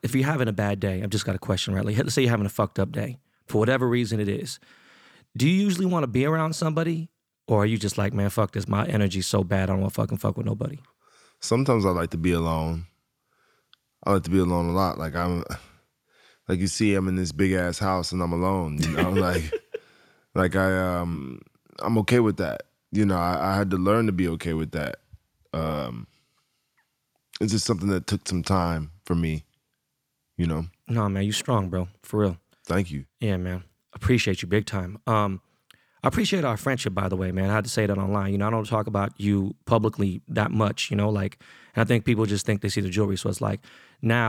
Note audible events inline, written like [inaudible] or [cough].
if you're having a bad day, I've just got a question, right? Like, let's say you're having a fucked up day, for whatever reason it is. Do you usually want to be around somebody? Or are you just like, man, fuck this, my energy's so bad I don't wanna fucking fuck with nobody? Sometimes I like to be alone. I like to be alone a lot. Like I'm like you see I'm in this big ass house and I'm alone. You know, like [laughs] like I um I'm okay with that. You know, I, I had to learn to be okay with that. Um it's just something that took some time for me, you know. No, nah, man, you strong, bro. For real. Thank you. Yeah, man. Appreciate you big time. Um, I appreciate our friendship, by the way, man. I had to say that online, you know, I don't talk about you publicly that much, you know, like and I think people just think they see the jewelry. So it's like,